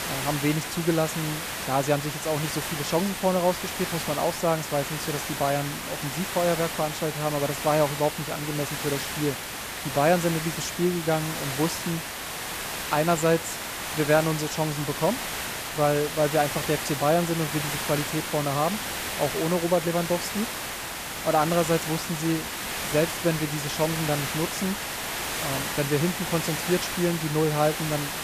haben wenig zugelassen. Klar, sie haben sich jetzt auch nicht so viele Chancen vorne rausgespielt, muss man auch sagen. Es war jetzt nicht so, dass die Bayern ein Offensivfeuerwerk veranstaltet haben, aber das war ja auch überhaupt nicht angemessen für das Spiel. Die Bayern sind in dieses Spiel gegangen und wussten, einerseits, wir werden unsere Chancen bekommen. Weil, weil wir einfach der fc bayern sind und wir diese qualität vorne haben auch ohne robert lewandowski oder andererseits wussten sie selbst wenn wir diese chancen dann nicht nutzen ähm, wenn wir hinten konzentriert spielen die null halten dann